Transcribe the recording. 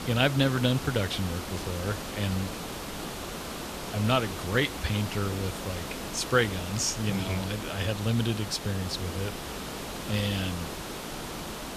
and I've never done production work before, and i'm not a great painter with like spray guns you know mm-hmm. i had limited experience with it and